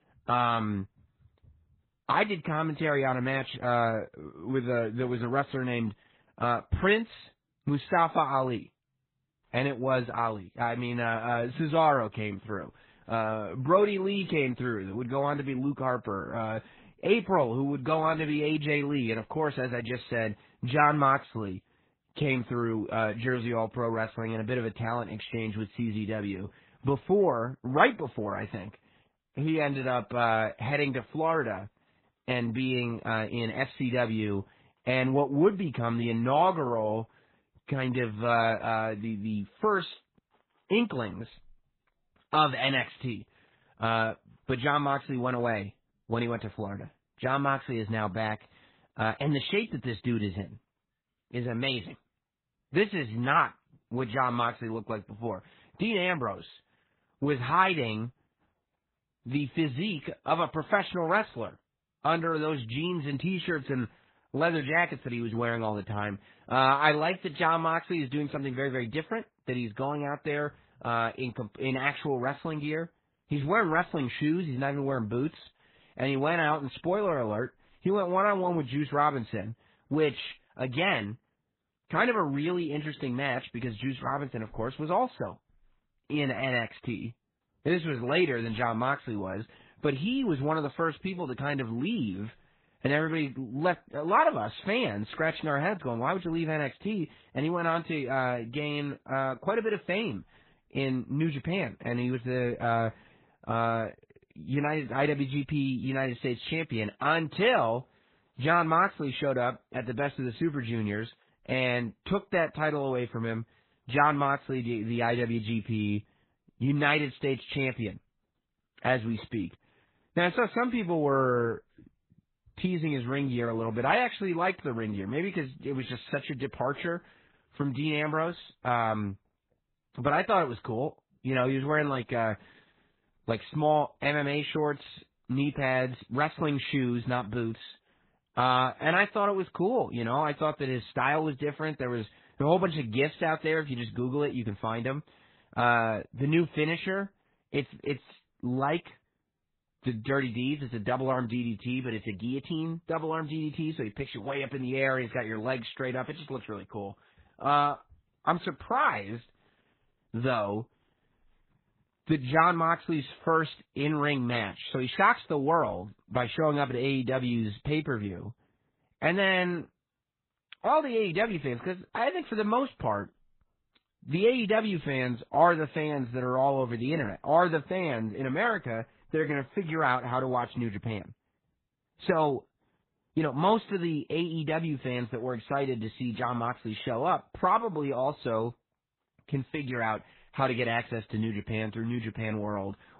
Um, I did commentary on a match uh, that was a wrestler named uh, Prince Mustafa Ali, and it was Ali. I mean uh, uh, Cesaro came through, uh, Brody Lee came through. That would go on to be Luke Harper, uh, April who would go on to be AJ Lee, and of course, as I just said, John Moxley came through uh, Jersey All Pro Wrestling in a bit of a talent exchange with CZW before, right before I think he ended up uh, heading to Florida. And being uh, in FCW and what would become the inaugural kind of uh, uh, the the first inklings of NXT, uh, but John Moxley went away when he went to Florida. John Moxley is now back, uh, and the shape that this dude is in is amazing. This is not what John Moxley looked like before. Dean Ambrose was hiding the physique of a professional wrestler. Under those jeans and T-shirts and leather jackets that he was wearing all the time, uh, I like that John Moxley is doing something very, very different. That he's going out there uh, in in actual wrestling gear. He's wearing wrestling shoes. He's not even wearing boots. And he went out and spoiler alert, he went one on one with Juice Robinson, which again, kind of a really interesting match because Juice Robinson, of course, was also in NXT. This was later than John Moxley was. But he was one of the first people to kind of leave, and everybody left. A lot of us fans scratching our heads, going, "Why would you leave NXT?" And he went on to uh, gain uh, quite a bit of fame in New Japan, and he was the uh, uh, United IWGP United States Champion until John Moxley showed up at the Best of the Super Juniors and took that title away from him. John Moxley, the, the IWGP United States Champion, as we speak. Now I saw some people were teasing his ring gear a little bit. I actually liked the ring gear, maybe because it was just such a departure from Dean Ambrose. Um, but I thought it was cool. You know, he was wearing like uh, like small MMA shorts, knee pads, wrestling shoes, not boots. Uh, and I thought it was cool. You know, I thought that his style was different. There was a whole bunch of gifs out there. If you just Google it, you can find them. Uh, the new finisher. It's it's like. The dirty deeds. It's a double arm DDT, but it's a guillotine double arm DDT. So he picks you way up in the air and he's got your legs straight up. It just looks really cool. Uh I'm surprised, though, that John Moxley's first in-ring match. So he shocks the world by showing up at AEW's pay-per-view. And then all the AEW fans, because I think for the most part, the aew fans are the fans that are all over the internet are the fans in america that are going to figure out how to watch new japan so you know most of the aew fans that were excited to see john moxley show up probably also can figure out how to get access to new japan through new japan world